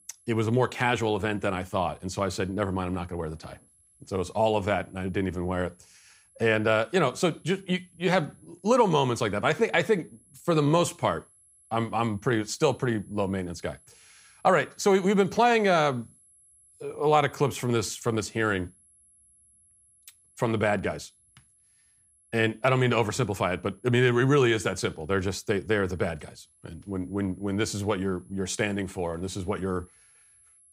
it was a more casual event than I thought. And so I said, never mind, I'm not going to wear the tie. And so it was all of that, and I didn't even wear it. And, uh, you know, so just, you, you have little moments like that. But I think, I think for the most part, I'm, I'm pretty, still a pretty low-maintenance guy. All right, so we, we've been playing uh, a lot of clips from this, from this hearing from the bad guys. And I don't mean to oversimplify it, but I mean, it really is that simple. They're just, they, they're the bad guys. And when, when, when this is what you're, you're standing for and this is what you're,